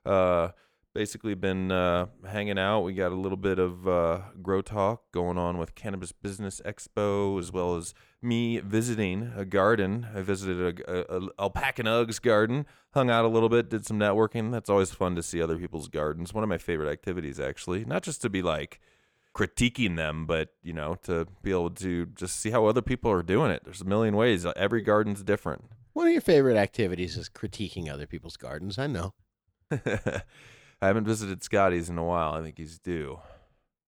uh Basically, been uh, hanging out. We got a little bit of uh, grow talk going on with Cannabis Business Expo, as well as me visiting a garden. I visited a, a, a alpaca nugs garden. Hung out a little bit, did some networking. That's always fun to see other people's gardens. One of my favorite activities, actually, not just to be like critiquing them, but you know, to be able to just see how other people are doing it. There's a million ways. Every garden's different. One of your favorite activities is critiquing other people's gardens. I know. I haven't visited Scotty's in a while. I think he's due.